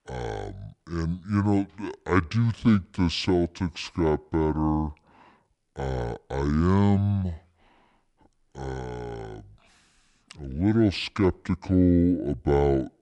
and you know I do think the Celtics got better uh, I am uh, a little skeptical about